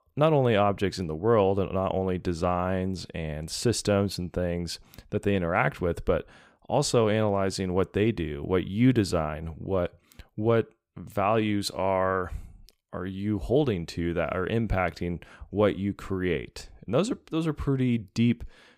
not only objects in the world and not only designs and systems and things that they interact with but also analyzing what they do what you design what what values are are you holding to that are impacting what you create and those are those are pretty deep